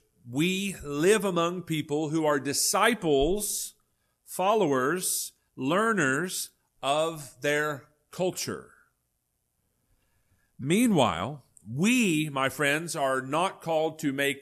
we live among people who are disciples, followers, learners of their culture. Meanwhile, we, my friends, are not called to